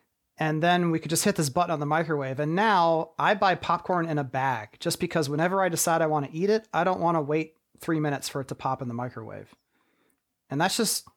and then we could just hit this button on the microwave. And now I buy popcorn in a bag just because whenever I decide I want to eat it, I don't want to wait three minutes for it to pop in the microwave. And that's just,